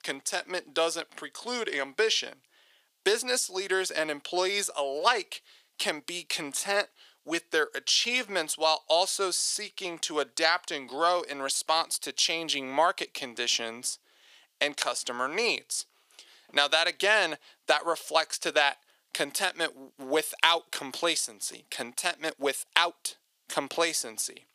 Contentment doesn't preclude ambition. Business leaders and employees alike can be content with their achievements while also seeking to adapt and grow in response to changing market conditions and customer needs. Now that again that reflects to that contentment without complacency contentment without complacency